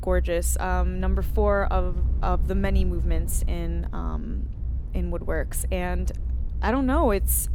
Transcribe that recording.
gorgeous. Um, number four of, of the many movements in um, in woodworks, and I don't know. It's